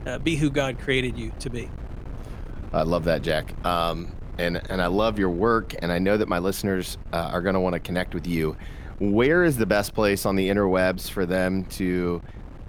be who God created you to be. I love that, Jack, um, and and I love your work, and I know that my listeners uh, are gonna want to connect with you. Where is the best place on the interwebs for them to